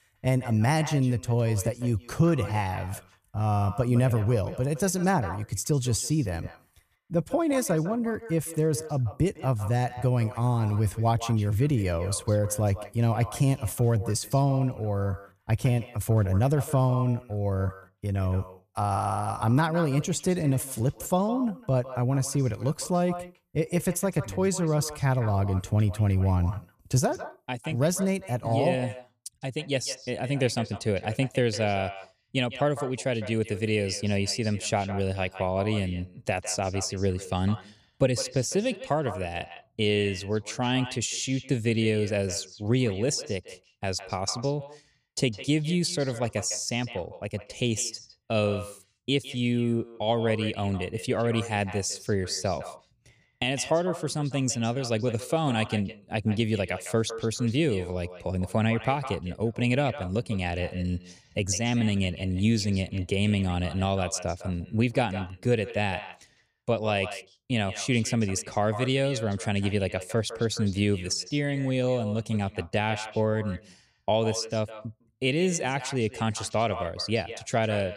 and imagine the toys that you could have, uh, but you never yeah. will. But it doesn't matter, you could still just see them. The point is, I wonder if there's a bit of that going on with watching your videos where it's like, you know, I can't afford this phone, or I can't afford another phone, or you know. Uh, i'm not really interested in a flip phone but i want to see what it looks like if it's like a yeah. toys r us catalog in 2021 does that i think resonate at all yeah i think yes i think there's something to it i think there's a you know part of what we try to do with the videos you know you see them shot in really high quality and that's obviously really fun but a specific part of that is we're trying to shoot the videos as realistic as possible to give you sort of like a sample like a taste of if you already owned it if you already had this for yourself and it's harder for some things than others like with a phone i can i can give you like a first person view of like pulling the phone out of your pocket and opening it up and looking at it and examining it and using it and gaming on it and all that stuff and we've gotten good at that but like you know shooting some of these car videos where i'm trying to give you like a first person view of the steering wheel and looking out the dashboard and all this stuff it is actually a conscious thought of ours, yeah, to try to